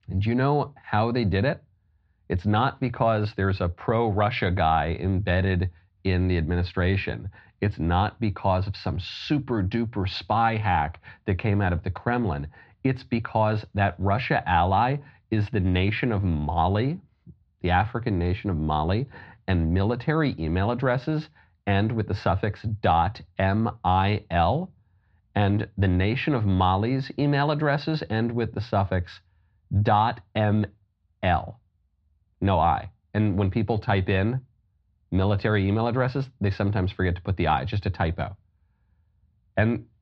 And do you know how they did it? It's not because there's a pro Russia guy embedded in the administration it's not because of some super duper spy hack that came out of the kremlin it's because that russia ally is the nation of mali the african nation of mali and military email addresses end with the suffix .mil and the nation of mali's email addresses end with the suffix .ml no i and when people type in Military email addresses—they sometimes forget to put the i, it's just a typo. And